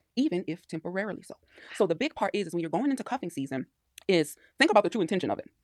even if temporarily. So, wow. so the big part is: is when you're going into cuffing season, is think about the true intention of it.